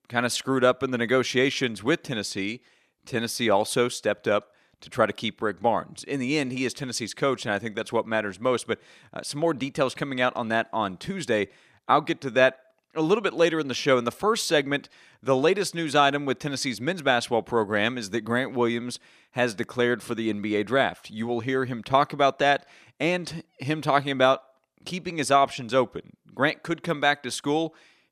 kind of screwed up in the negotiations with Tennessee. Tennessee also stepped up to try to keep Rick Barnes. In the end, he is Tennessee's coach, and I think that's what matters most. But uh, some more details coming out on that on Tuesday. I'll get to that. A little bit later in the show, in the first segment, the latest news item with Tennessee's men's basketball program is that Grant Williams has declared for the NBA draft. You will hear him talk about that and him talking about keeping his options open. Grant could come back to school.